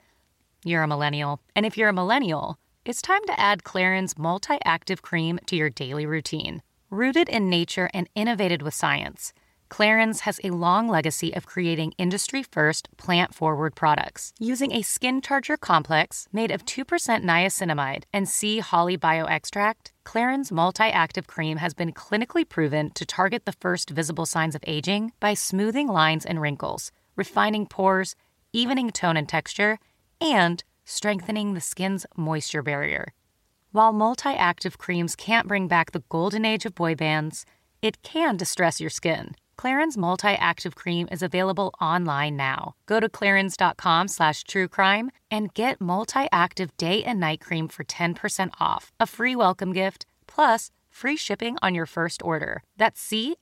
you're a millennial. And if you're a millennial, it's time to add Clarin's multi active cream to your daily routine. Rooted in nature and innovated with science, Clarins has a long legacy of creating industry first, plant forward products. Using a skin charger complex made of 2% niacinamide and C. holly bioextract, Clarins Multi Active Cream has been clinically proven to target the first visible signs of aging by smoothing lines and wrinkles, refining pores, evening tone and texture, and strengthening the skin's moisture barrier. While multi active creams can't bring back the golden age of boy bands, it can distress your skin clarins multi-active cream is available online now go to clarins.com slash truecrime and get multi-active day and night cream for 10% off a free welcome gift plus free shipping on your first order that's